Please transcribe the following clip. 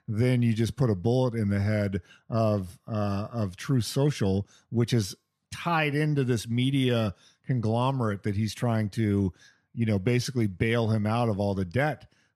then you just put a bullet in the head of uh, of true social, which is tied into this media conglomerate that he's trying to you know, basically bail him out of all the debt.